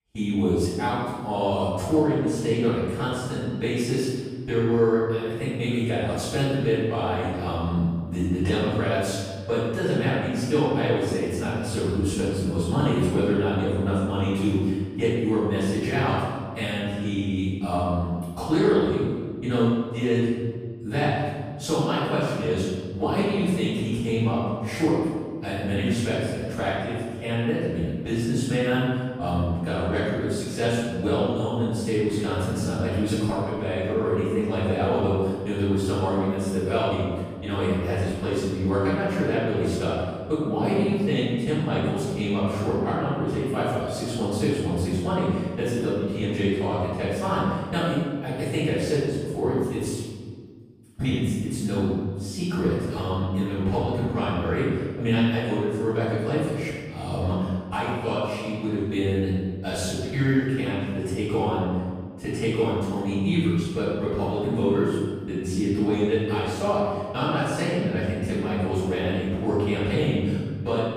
He was out uh, touring the state on a constant basis there were i think maybe he got outspent a bit by um, the, the democrats but it doesn't matter i mean still i always say it's not necessarily who spends the most money it's whether or not you have enough money to get your message out and he um, clearly you know did that so my question is why do you think he came up short uh, in many respects, an attractive candidate, I mean, a businessman, um, got a record of success, well-known in the state of Wisconsin. It's not like he was a carpetbagger or anything like that, although, you know, there were some arguments that, well, he, you know, he has his place in New York. I'm not sure that really stuck. But why do you think Tim Michaels came up short? Our number is 855-616-1620. That's the WTMJ talk and text line. Now, it, I, I think I've said this before. It's, it's I mean, it's it's no secret um, in the republican primary i mean i, I voted for rebecca clayfish um, i thought she would have been a superior candidate to take on to take on tony evers but republican voters didn't see it the way that i saw it now i'm not saying that i think tim michaels ran a poor campaign but